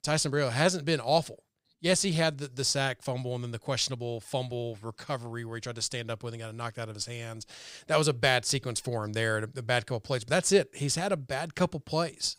Tyson Brio hasn't been awful. Yes, he had the, the sack fumble and then the questionable fumble recovery where he tried to stand up with and got it knocked out of his hands. That was a bad sequence for him there, and a bad couple of plays. But that's it. He's had a bad couple of plays.